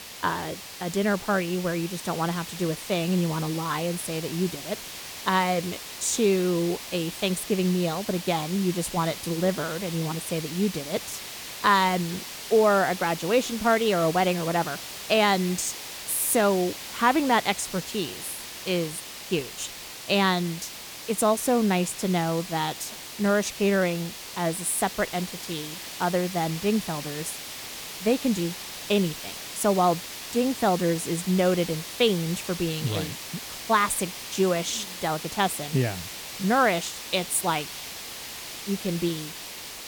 a dinner party where you just don't want to have to do a thing and you want to lie and say that you did it um to a thanksgiving meal that again you just want it delivered and you want to say that you did it um or a graduation party or a wedding or whatever and so having that expertise is huge and it's also nice to know that nourish catering as a separate entity other than Dingfelder's they can do anything so while Dingfelder's is noted and famed for being right. a classic Jewish delicatessen. Yeah, nourish. It's like you can be